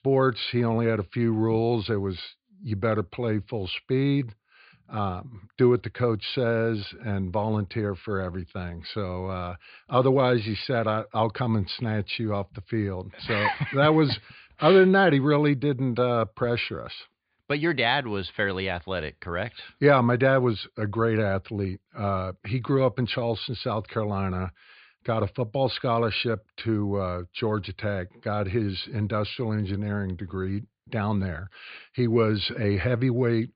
he only had a few rules. It was you better play full speed, um, do what the coach says, and volunteer for everything. So uh, otherwise, he said, I, "I'll come and snatch you off the field." So that was. Other than that, he really didn't uh, pressure us. But your dad was fairly athletic, correct? Yeah, my dad was a great athlete. Uh, he grew up in Charleston, South Carolina, got a football scholarship to uh, Georgia Tech, got his industrial engineering degree down there. He was a heavyweight